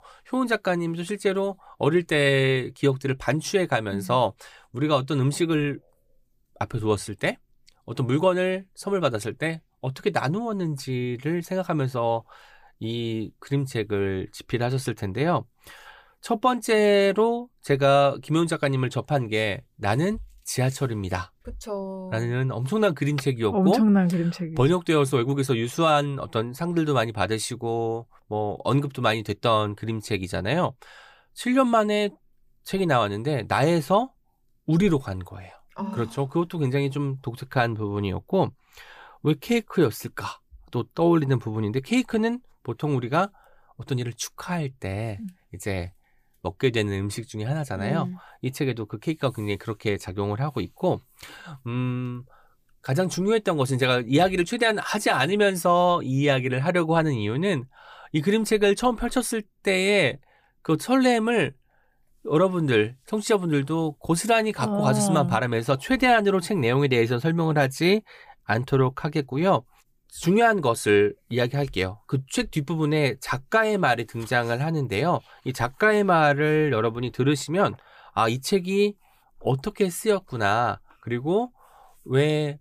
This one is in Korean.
효은 작가님도 실제로 어릴 때 기억들을 반추해 가면서 우리가 어떤 음식을 앞에 두었을 때 어떤 물건을 선물 받았을 때 어떻게 나누었는지를 생각하면서 이 그림책을 집필하셨을 텐데요. 첫 번째로 제가 김효은 작가님을 접한 게 '나는 지하철입니다'라는 그렇죠. 엄청난 그림책이었고 엄청난 번역되어서 외국에서 유수한 어떤 상들도 많이 받으시고 뭐 언급도 많이 됐던 그림책이잖아요. 7년 만에 책이 나왔는데 나에서 우리로 간 거예요. 그렇죠. 그것도 굉장히 좀 독특한 부분이었고, 왜 케이크였을까? 또 떠올리는 부분인데, 케이크는 보통 우리가 어떤 일을 축하할 때 이제 먹게 되는 음식 중에 하나잖아요. 음. 이 책에도 그 케이크가 굉장히 그렇게 작용을 하고 있고, 음, 가장 중요했던 것은 제가 이야기를 최대한 하지 않으면서 이 이야기를 하려고 하는 이유는 이 그림책을 처음 펼쳤을 때의 그 설렘을 여러분들, 청취자분들도 고스란히 갖고 어. 가셨으면 바라면서 최대한으로 책 내용에 대해서 설명을 하지 않도록 하겠고요. 중요한 것을 이야기할게요. 그책 뒷부분에 작가의 말이 등장을 하는데요. 이 작가의 말을 여러분이 들으시면, 아이 책이 어떻게 쓰였구나, 그리고 왜